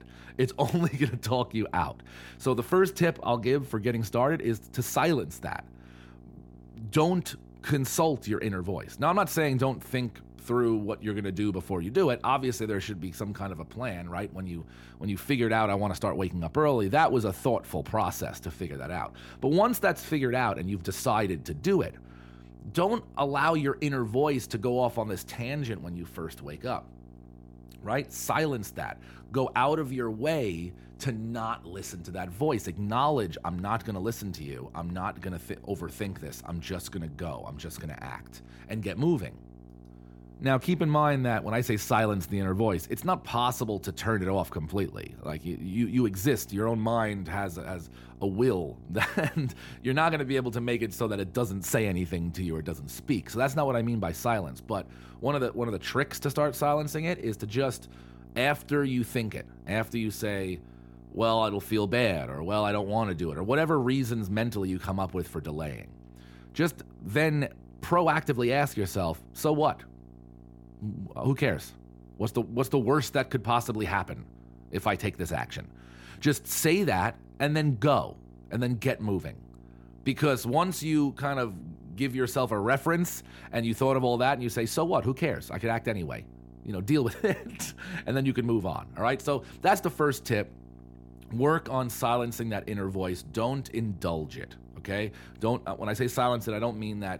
it's only going to talk you out. So, the first tip I'll give for getting started is to silence that. Don't consult your inner voice. Now I'm not saying don't think through what you're going to do before you do it. Obviously there should be some kind of a plan, right? When you when you figured out I want to start waking up early, that was a thoughtful process to figure that out. But once that's figured out and you've decided to do it, don't allow your inner voice to go off on this tangent when you first wake up. Right? Silence that. Go out of your way to not listen to that voice. Acknowledge I'm not going to listen to you. I'm not going to th- overthink this. I'm just going to go. I'm just going to act and get moving. Now, keep in mind that when I say silence the inner voice, it's not possible to turn it off completely. Like, you, you, you exist. Your own mind has a, has a will, and you're not going to be able to make it so that it doesn't say anything to you or doesn't speak. So that's not what I mean by silence. But one of the, one of the tricks to start silencing it is to just, after you think it, after you say, well, it'll feel bad, or well, I don't want to do it, or whatever reasons mentally you come up with for delaying, just then proactively ask yourself, so what? who cares what's the what's the worst that could possibly happen if i take this action just say that and then go and then get moving because once you kind of give yourself a reference and you thought of all that and you say so what who cares i could act anyway you know deal with it and then you can move on all right so that's the first tip work on silencing that inner voice don't indulge it okay don't when i say silence it i don't mean that